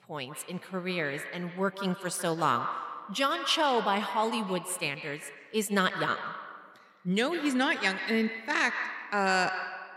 in careers and working for so long. John Cho, by Hollywood standards, is not young. No, he's not young. And in fact,